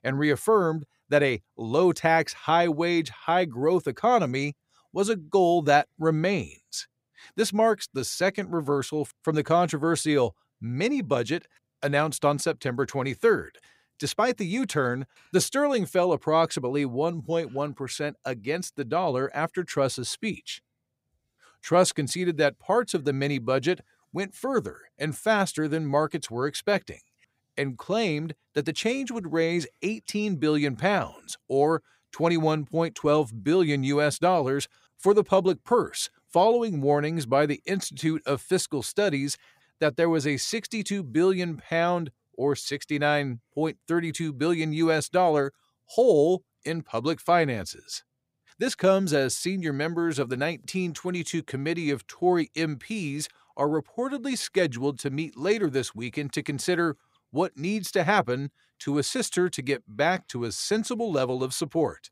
and reaffirmed that a low tax, high wage, high growth economy. Was a goal that remains. This marks the second reversal from the controversial mini budget announced on September twenty-third. Despite the U-turn, the sterling fell approximately one point one percent against the dollar after Truss's speech. Truss conceded that parts of the mini budget went further and faster than markets were expecting, and claimed that the change would raise eighteen billion pounds, or twenty-one point twelve billion U.S. dollars. For the public purse, following warnings by the Institute of Fiscal Studies that there was a 62 billion pound or 69.32 billion US dollar hole in public finances. This comes as senior members of the 1922 Committee of Tory MPs are reportedly scheduled to meet later this weekend to consider what needs to happen to assist her to get back to a sensible level of support.